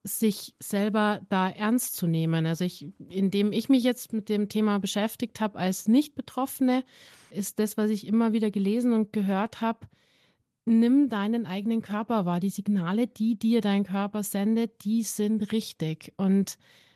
sich selber da ernst zu nehmen. Also ich, indem ich mich jetzt mit dem Thema beschäftigt habe als nicht betroffene, ist das, was ich immer wieder gelesen und gehört habe, nimm deinen eigenen Körper wahr, die Signale, die dir dein Körper sendet, die sind richtig und